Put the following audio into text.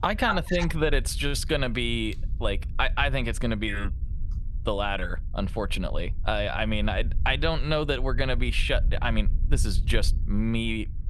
I kind of think that it's just going to be like I, I think it's going to be the latter unfortunately. I I mean I I don't know that we're going to be shut I mean this is just me